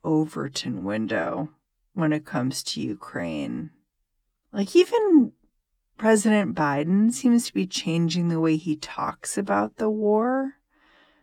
Overton window when it comes to Ukraine. Like even President Biden seems to be changing the way he talks about the war.